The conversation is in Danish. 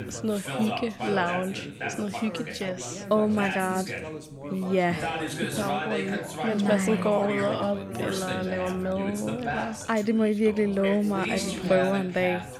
Sådan noget hygge lounge. Sådan noget hygge jazz. Oh my god. Ja. Yeah. I baggrunden. Mens Nej. man sådan går ud og op, eller laver mad, eller... Ej, det må I virkelig love mig, at I prøver en dag.